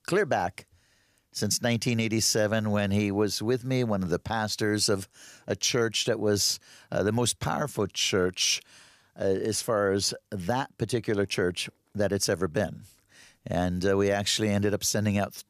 clear back. Since 1987, when he was with me, one of the pastors of a church that was uh, the most powerful church uh, as far as that particular church that it's ever been. And uh, we actually ended up sending out